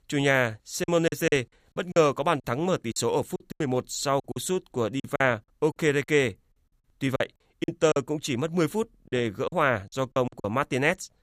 Chủ nhà Simonese bất ngờ có bàn thắng mở tỷ số ở phút thứ 11 sau cú sút của Diva Okereke. Tuy vậy, Inter cũng chỉ mất 10 phút để gỡ hòa do công của Martinez.